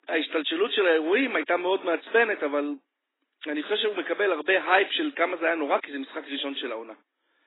ההשתלשלות של האירועים הייתה מאוד מעצבנת, אבל אני חושב שהוא מקבל הרבה הייפ של כמה זה היה נורא, כי זה משחק ראשון של העונה.